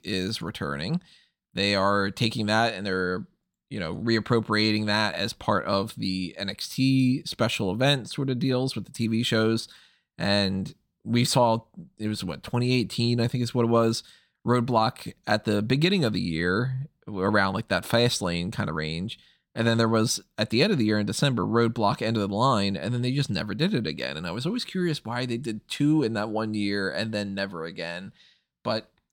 is returning. They are taking that and they're, you know, reappropriating that as part of the NXT special event sort of deals with the TV shows. And we saw it was what, 2018, I think is what it was, Roadblock at the beginning of the year, around like that fast lane kind of range. And then there was at the end of the year in December, Roadblock ended the line, and then they just never did it again. And I was always curious why they did two in that one year and then never again. But